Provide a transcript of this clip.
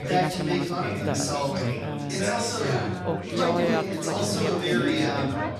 det är ganska många som faktiskt dör. Mm. Och jag har ju alltid som sagt haft mer problem med